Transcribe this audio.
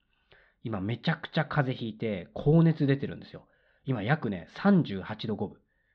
。今めちゃくちゃ風邪ひいて、高熱出てるんですよ。今約ね、38度5分。ちょ